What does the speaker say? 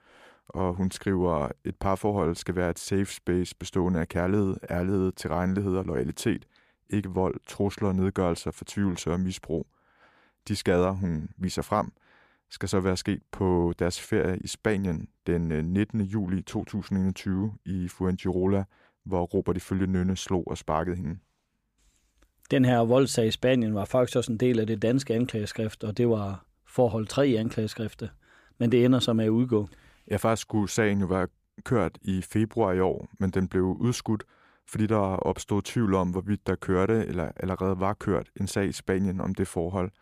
Og hun skriver, at et parforhold skal være et safe space bestående af kærlighed, ærlighed, tilregnelighed og loyalitet, Ikke vold, trusler, nedgørelser, fortvivlelse og misbrug de skader, hun viser frem, skal så være sket på deres ferie i Spanien den 19. juli 2021 i Fuengirola, hvor Robert ifølge Nynne slog og sparkede hende. Den her voldssag i Spanien var faktisk også en del af det danske anklageskrift, og det var forhold 3 i anklageskriften, men det ender som med at udgå. Ja, faktisk skulle sagen jo være kørt i februar i år, men den blev udskudt, fordi der opstod tvivl om, hvorvidt der kørte eller allerede var kørt en sag i Spanien om det forhold